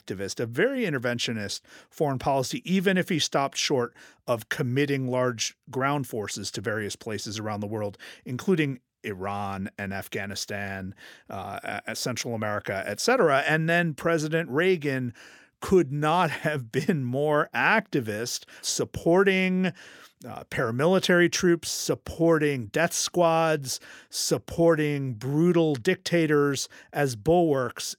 a very interventionist foreign policy, even if he stopped short of committing large ground forces to various places around the world, including iran and afghanistan uh, central america et cetera and then president reagan could not have been more activist supporting uh, paramilitary troops supporting death squads supporting brutal dictators as bulwarks